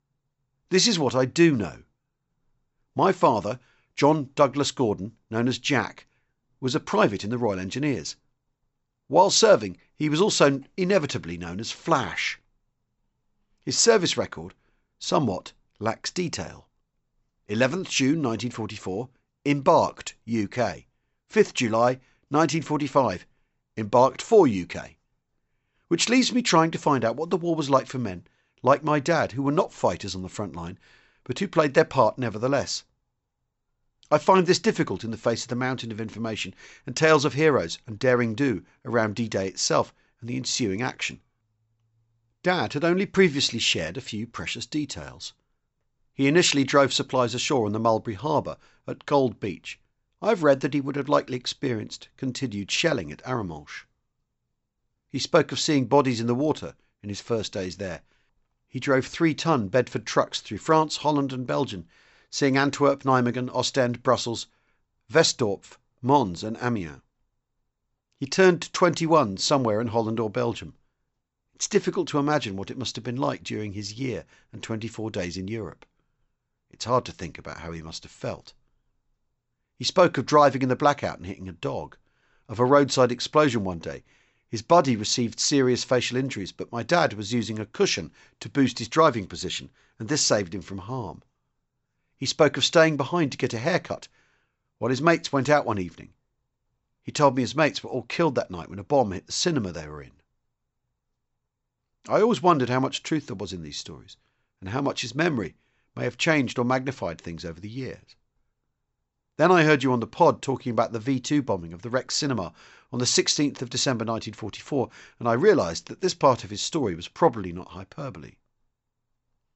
This is what I do know. My father, John Douglas Gordon, known as Jack, was a private in the Royal Engineers. While serving, he was also inevitably known as Flash. His service record somewhat lacks detail. 11th June 1944, embarked UK. 5th July 1945, embarked for UK. Which leaves me trying to find out what the war was like for men like my dad, who were not fighters on the front line, but who played their part nevertheless. I find this difficult in the face of the mountain of information and tales of heroes and daring do around D-Day itself and the ensuing action. Dad had only previously shared a few precious details. He initially drove supplies ashore in the Mulberry Harbour at Gold Beach. I've read that he would have likely experienced continued shelling at Arromanches. He spoke of seeing bodies in the water in his first days there. He drove three-ton Bedford trucks through France, Holland, and Belgium seeing Antwerp, Nijmegen, Ostend, Brussels, Westdorf, Mons and Amiens. He turned 21 somewhere in Holland or Belgium. It's difficult to imagine what it must have been like during his year and 24 days in Europe. It's hard to think about how he must have felt. He spoke of driving in the blackout and hitting a dog, of a roadside explosion one day. His buddy received serious facial injuries, but my dad was using a cushion to boost his driving position and this saved him from harm. He spoke of staying behind to get a haircut while his mates went out one evening. He told me his mates were all killed that night when a bomb hit the cinema they were in. I always wondered how much truth there was in these stories and how much his memory may have changed or magnified things over the years. Then I heard you on the pod talking about the V2 bombing of the Rex Cinema on the 16th of December 1944, and I realised that this part of his story was probably not hyperbole.